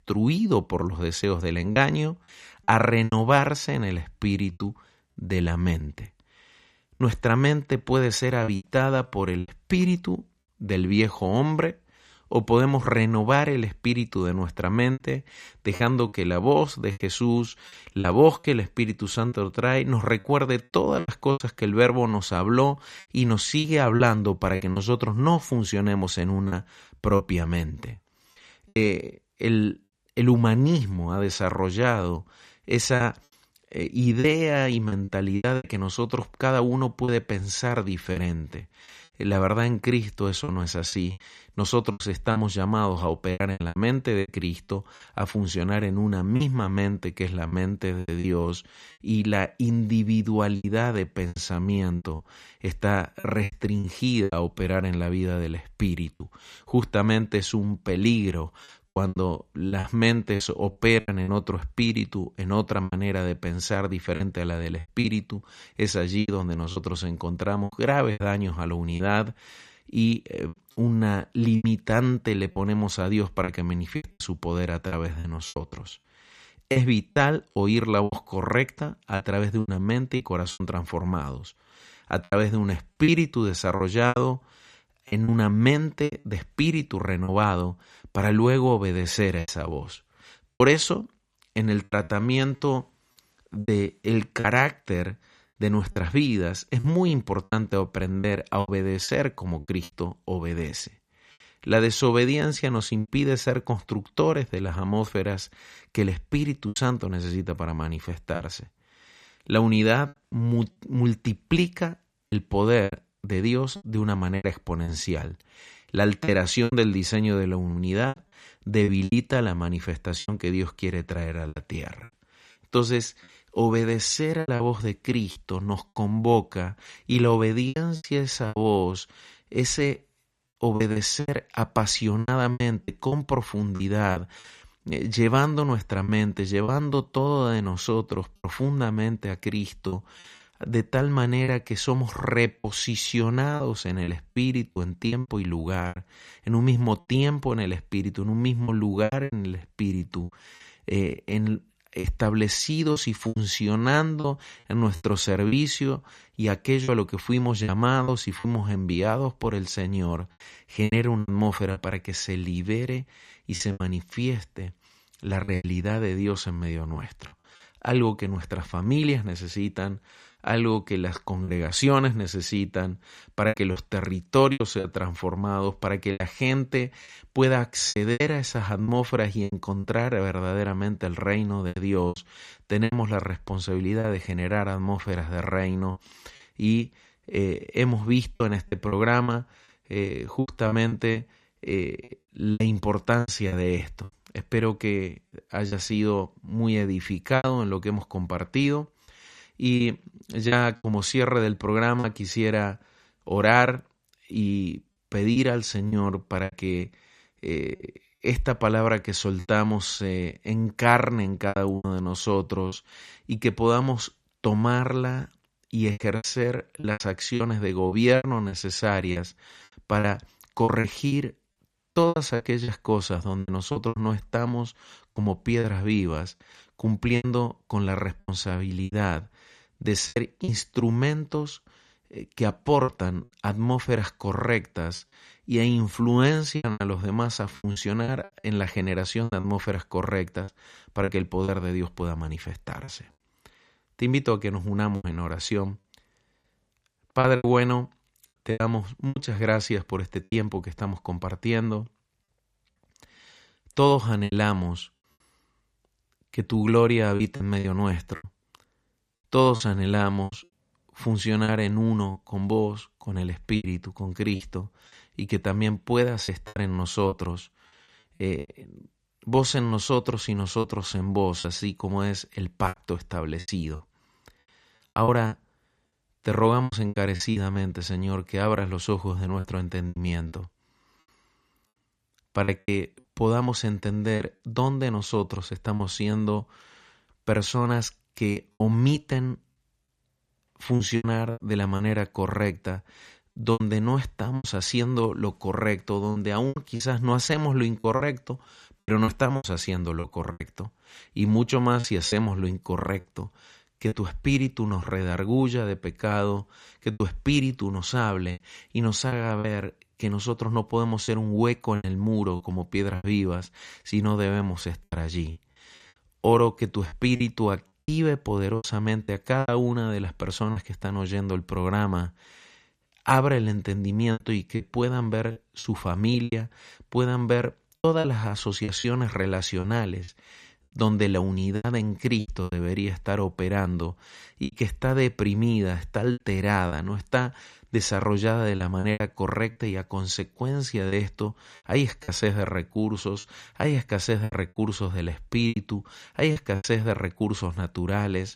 por los deseos del engaño, a renovarse en el espíritu de la mente. ¿Nuestra mente puede ser habitada por el espíritu del viejo hombre? ¿O podemos renovar el espíritu de nuestra mente, dejando que la voz de Jesús, la voz que el Espíritu Santo trae, nos recuerde todas las cosas que el Verbo nos habló y nos sigue hablando para que nosotros no funcionemos en una propia mente? Eh, el, el humanismo ha desarrollado esa idea y mentalidad de que nosotros cada uno puede pensar diferente. La verdad en Cristo eso no es así. Nosotros estamos llamados a operar en la mente de Cristo, a funcionar en una misma mente que es la mente de Dios y la individualidad de pensamiento está restringida a operar en la vida del Espíritu. Justamente es un peligro cuando las mentes operan en otro espíritu, en otra manera de pensar diferente a la del espíritu, es allí donde nosotros encontramos graves daños a la unidad y una limitante le ponemos a Dios para que manifieste su poder a través de nosotros. Es vital oír la voz correcta a través de una mente y corazón transformados, a través de un espíritu desarrollado, en una mente de espíritu renovado, para luego obedecer a esa voz por eso en el tratamiento de el carácter de nuestras vidas es muy importante aprender a obedecer como Cristo obedece la desobediencia nos impide ser constructores de las atmósferas que el espíritu santo necesita para manifestarse la unidad mu- multiplica el poder de dios de una manera exponencial la alteración del diseño de la unidad debilita la manifestación que Dios quiere traer a la tierra. Entonces, obedecer a la voz de Cristo nos convoca y la obediencia es a esa voz, ese obedecer apasionadamente, con profundidad, llevando nuestra mente, llevando todo de nosotros profundamente a Cristo, de tal manera que somos reposicionados en el Espíritu, en tiempo y lugar, en un mismo tiempo en el Espíritu, en un mismo lugar en el Espíritu, eh, en establecidos y funcionando en nuestro servicio y aquello a lo que fuimos llamados y fuimos enviados por el Señor, genera una atmósfera para que se libere y se manifieste la realidad de Dios en medio nuestro. Algo que nuestras familias necesitan. Algo que las congregaciones necesitan para que los territorios sean transformados, para que la gente pueda acceder a esas atmósferas y encontrar verdaderamente el reino de Dios. Tenemos la responsabilidad de generar atmósferas de reino y eh, hemos visto en este programa eh, justamente eh, la importancia de esto. Espero que haya sido muy edificado en lo que hemos compartido. Y ya como cierre del programa quisiera orar y pedir al Señor para que eh, esta palabra que soltamos se eh, encarne en cada uno de nosotros y que podamos tomarla y ejercer las acciones de gobierno necesarias para corregir todas aquellas cosas donde nosotros no estamos como piedras vivas cumpliendo con la responsabilidad de ser instrumentos que aportan atmósferas correctas e influencian a los demás a funcionar en la generación de atmósferas correctas para que el poder de Dios pueda manifestarse. Te invito a que nos unamos en oración. Padre bueno, te damos muchas gracias por este tiempo que estamos compartiendo. Todos anhelamos que tu gloria habite en medio nuestro. Todos anhelamos funcionar en uno con vos, con el Espíritu, con Cristo, y que también puedas estar en nosotros, eh, vos en nosotros y nosotros en vos, así como es el pacto establecido. Ahora te rogamos encarecidamente, Señor, que abras los ojos de nuestro entendimiento para que podamos entender dónde nosotros estamos siendo personas. Que omiten funcionar de la manera correcta, donde no estamos haciendo lo correcto, donde aún quizás no hacemos lo incorrecto, pero no estamos haciendo lo correcto, y mucho más si hacemos lo incorrecto, que tu espíritu nos redargulla de pecado, que tu espíritu nos hable y nos haga ver que nosotros no podemos ser un hueco en el muro como piedras vivas, si no debemos estar allí. Oro que tu espíritu act- Active poderosamente a cada una de las personas que están oyendo el programa, abra el entendimiento y que puedan ver su familia, puedan ver todas las asociaciones relacionales donde la unidad en Cristo debería estar operando y que está deprimida, está alterada, no está desarrollada de la manera correcta y a consecuencia de esto, hay escasez de recursos, hay escasez de recursos del Espíritu, hay escasez de recursos naturales,